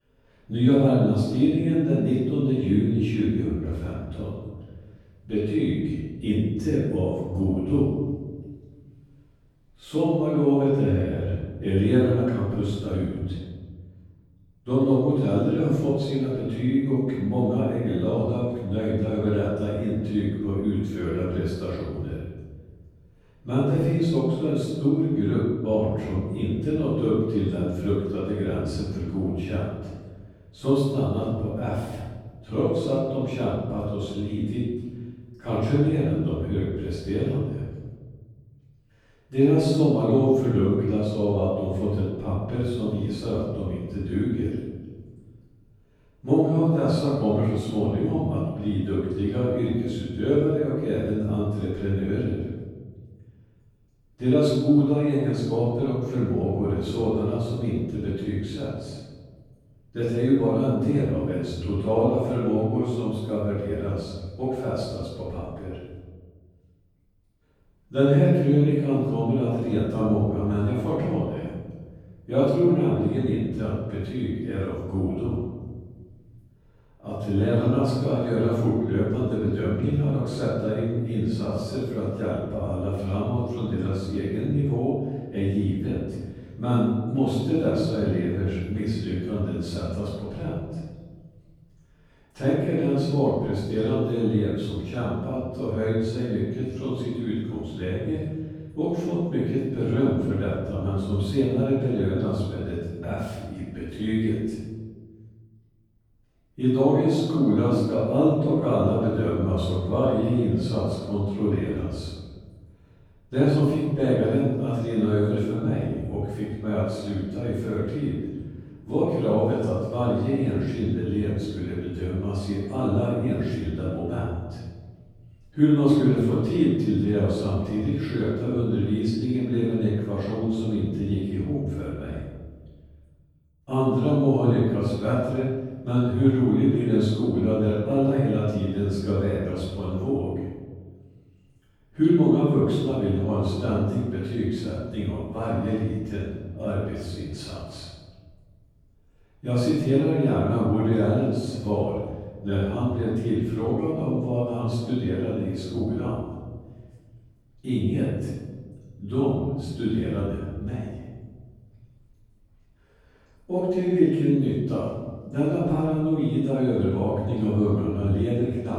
Nya den 19 juni 2015. Betyg, inte av godo. Sommarlovet är här. Eleverna kan pusta ut. De något äldre har fått sina betyg och många är glada och nöjda över detta intyg på utförda prestationer. Men det finns också en stor grupp barn som inte nått upp till den fruktade gränsen för godkänt som stannat på F, trots att de kämpat och slitit Kanske mer än de högpresterande. Deras sommarlov fördunklas av att de fått ett papper som visar att de inte duger. Många av dessa kommer så småningom att bli duktiga yrkesutövare och även entreprenörer. Deras goda egenskaper och förmågor är sådana som inte betygsätts. Det är ju bara en del av ens totala förmågor som ska värderas och på papper. Den här krönikan kommer att reta många, men jag får ta det. Jag tror nämligen inte att betyg är av godo. Att lärarna ska göra fortlöpande bedömningar och sätta in insatser för att hjälpa alla framåt från deras egen nivå är givet, men måste dessa elevers misslyckanden sättas på pränt? Tänk er den svagpresterande elev som kämpat och höjt sig mycket från sitt utgångsläge och fått mycket beröm för detta men som senare belönas med ett F i betyget. I dagens skola ska allt och alla bedömas och varje insats kontrolleras. Det som fick bägaren att rinna över för mig och fick mig att sluta i förtid var kravet att varje enskild elev skulle bedömas i alla enskilda moment. Hur man skulle få tid till det och samtidigt sköta undervisningen blev en ekvation som inte gick ihop för mig. Andra må ha lyckats bättre, men hur rolig blir en skola där alla hela tiden ska vägas på en våg? Hur många vuxna vill ha en ständig betygssättning av varje liten arbetsinsats? Jag citerar gärna Woody Allens svar när han blev tillfrågad om vad han studerade i skolan. Inget. De studerade mig. Och till vilken nytta? Denna paranoida övervakning av ungarna leder